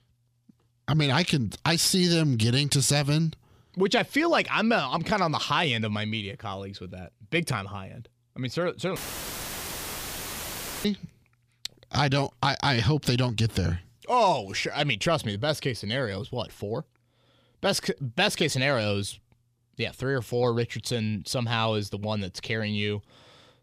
I mean, I can. I see them getting to seven which i feel like i'm a, i'm kind of on the high end of my media colleagues with that. Big time high end. I mean, cer- certainly Internally, i don't I, I hope they don't get there. Oh, sure. I mean, trust me, the best case scenario is what, 4? Best best case scenario is yeah, 3 or 4 Richardson somehow is the one that's carrying you